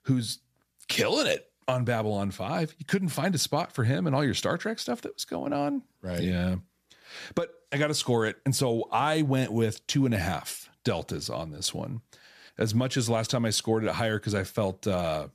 who's killing it on Babylon Five. You couldn't find a spot for him, and all your Star Trek stuff that was going on, right? Yeah. But I gotta score it, and so I went with two and a half deltas on this one. As much as last time I scored it higher because I felt uh,